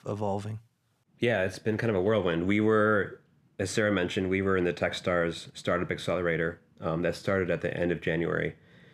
evolving. Yeah, it's been kind of a whirlwind. We were, as Sarah mentioned, we were in the Techstars Startup Accelerator um, that started at the end of January.